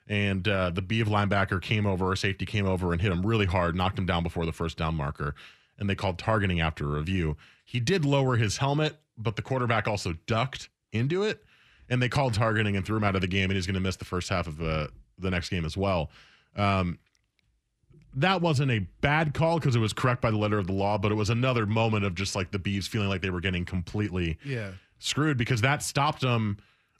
and uh, the of linebacker came over safety came over and hit him really hard knocked him down before the first down marker and they called targeting after a review he did lower his helmet but the quarterback also ducked into it and they called targeting and threw him out of the game, and he's going to miss the first half of uh, the next game as well. Um, that wasn't a bad call because it was correct by the letter of the law, but it was another moment of just like the Bees feeling like they were getting completely, yeah. screwed because that stopped them